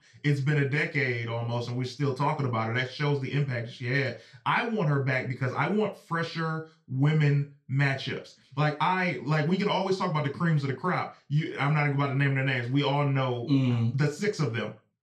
it's been a decade almost and we're still talking about her that shows the impact that she had i want her back because i want fresher women matchups like i like we can always talk about the creams of the crop you i'm not even about the name of the names we all know mm. the six of them